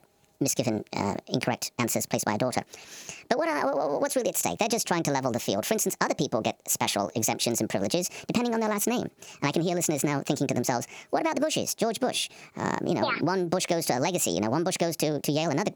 misgiven, uh, incorrect answers placed by a daughter. But what are, what's really at stake? They're just trying to level the field. For instance, other people get special exemptions and privileges depending on their last name. And I can hear listeners now thinking to themselves, what about the Bushes, George Bush? Uh, you know, yeah. one Bush goes to a legacy. You know, one Bush goes to, to Yale, another